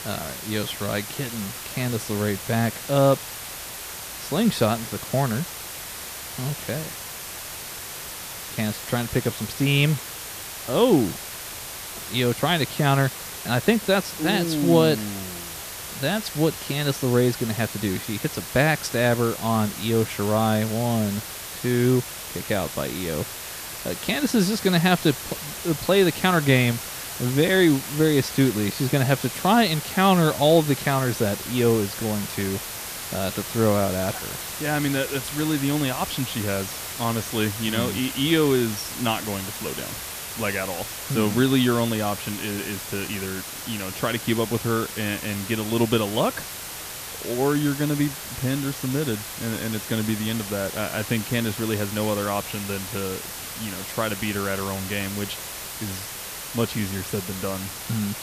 All mm-hmm. All right, EO's ride kitten. Candace right Candice LeRae back up. Slingshot into the corner. Okay. Candace trying to pick up some steam. Oh. EO trying to counter. And I think that's that's Ooh. what. That's what Candice LeRae is going to have to do. She hits a backstabber on Io Shirai. One, two, kick out by Io. Uh, Candace is just going to have to pl- play the counter game very, very astutely. She's going to have to try and counter all of the counters that Io is going to, uh, to throw out at her. Yeah, I mean, that, that's really the only option she has, honestly. You know, mm-hmm. e- Io is not going to slow down like at all so mm. really your only option is, is to either you know try to keep up with her and, and get a little bit of luck or you're going to be pinned or submitted and, and it's going to be the end of that I, I think candace really has no other option than to you know try to beat her at her own game which is much easier said than done mm.